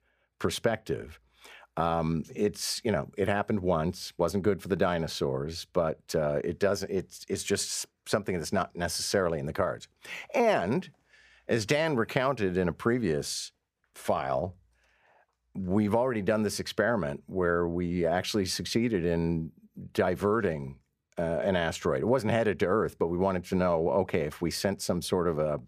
perspective, um, it's you know, it happened once, wasn't good for the dinosaurs, but uh, it doesn't it's it's just something that's not necessarily in the cards. And, as Dan recounted in a previous, file we've already done this experiment where we actually succeeded in diverting uh, an asteroid it wasn't headed to earth but we wanted to know okay if we sent some sort of a